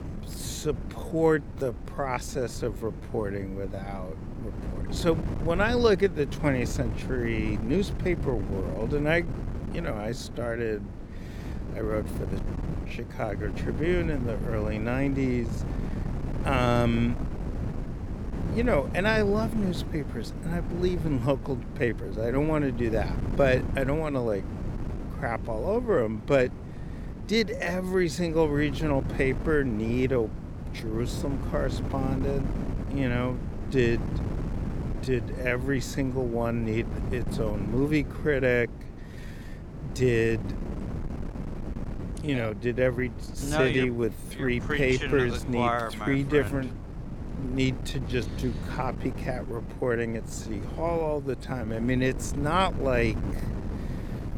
support the process of reporting without report so when i look at the 20th century newspaper world and i you know i started i wrote for the chicago tribune in the early 90s um, you know and i love newspapers and i believe in local papers i don't want to do that but i don't want to like crap all over them but did every single regional paper need a jerusalem correspondent you know did did every single one need its own movie critic did you know, did every city no, with three papers choir, need three different need to just do copycat reporting at city hall all the time? I mean, it's not like,